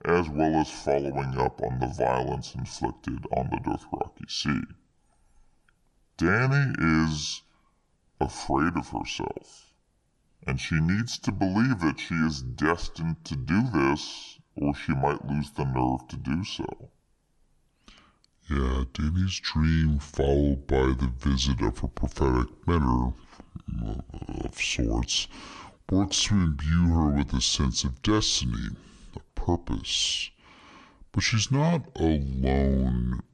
as well as following up on the violence inflicted on the Dothraki Sea. Danny is afraid of herself, and she needs to believe that she is destined to do this, or she might lose the nerve to do so. Yeah, Dany's dream, followed by the visit of a prophetic mentor, of sorts, works to imbue her with a sense of destiny, a purpose. But she's not alone